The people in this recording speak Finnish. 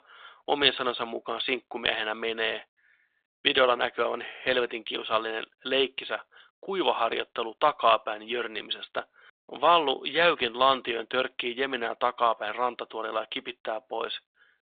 Omien sanansa mukaan sinkkumiehenä menee. Videolla näkyy on helvetin kiusallinen leikkisä kuivaharjoittelu takapäin jörnimisestä. Vallu jäykin lantioon törkkii jeminää takapäin rantatuolilla ja kipittää pois.